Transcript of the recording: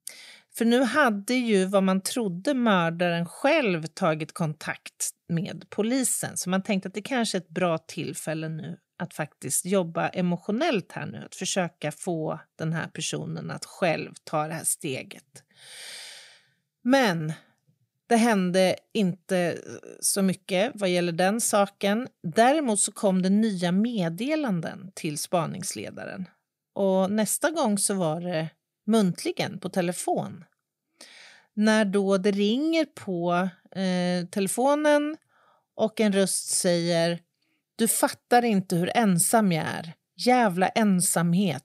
För nu hade ju, vad man trodde, mördaren själv tagit kontakt med polisen. Så man tänkte att det kanske är ett bra tillfälle nu att faktiskt jobba emotionellt här nu. Att försöka få den här personen att själv ta det här steget. Men, det hände inte så mycket vad gäller den saken. Däremot så kom det nya meddelanden till spaningsledaren. Och nästa gång så var det muntligen, på telefon. När då det ringer på eh, telefonen och en röst säger... Du fattar inte hur ensam jag är. Jävla